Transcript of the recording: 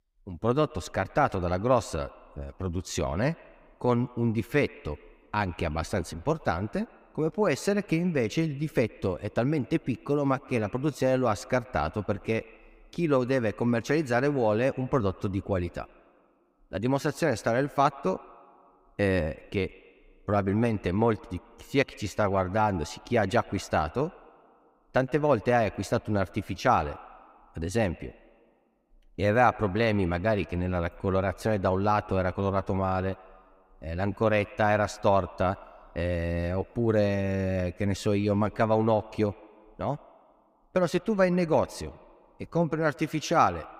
un prodotto scartato dalla grossa eh, produzione, con un difetto anche abbastanza importante, come può essere che invece il difetto è talmente piccolo ma che la produzione lo ha scartato perché chi lo deve commercializzare vuole un prodotto di qualità. La dimostrazione sta nel fatto eh, che... Probabilmente molti, sia chi ci sta guardando sia chi ha già acquistato, tante volte hai acquistato un artificiale ad esempio, e aveva problemi magari che nella colorazione da un lato era colorato male, eh, l'ancoretta era storta, eh, oppure che ne so io, mancava un occhio. No, però, se tu vai in negozio e compri un artificiale